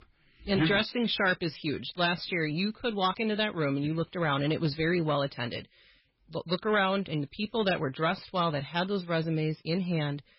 And you're... dressing sharp is huge. Last year you could walk into that room and you looked around and it was very well attended. Look around, and the people that were dressed well that had those resumes in hand.